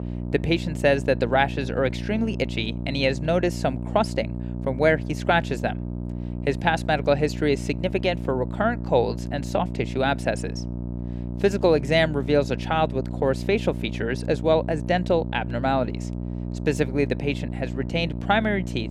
The patient says that the rashes are extremely itchy and he has noticed some crusting from where he scratches them. His past medical history is significant for recurrent colds and soft tissue abscesses. Physical exam reveals a child with coarse facial features as well as dental abnormalities. Specifically, the patient has retained primary